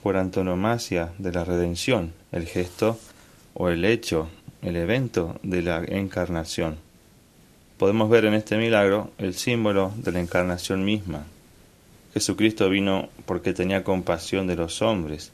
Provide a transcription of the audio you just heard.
por antonomasia de la redención, el gesto o el hecho. El evento de la encarnación. Podemos ver en este milagro el símbolo de la encarnación misma. Jesucristo vino porque tenía compasión de los hombres.